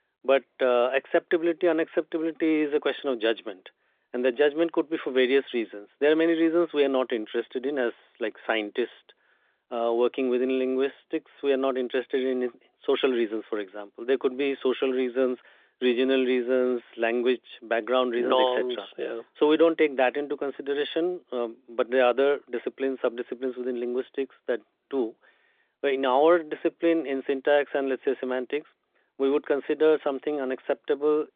but uh, acceptability, unacceptability is a question of judgment and the judgment could be for various reasons there are many reasons we are not interested in as like scientists uh, working within linguistics we are not interested in social reasons for example there could be social reasons regional reasons language background reasons etc yeah. so we don't take that into consideration um, but there are other disciplines sub-disciplines within linguistics that do but in our discipline in syntax and let's say semantics we would consider something unacceptable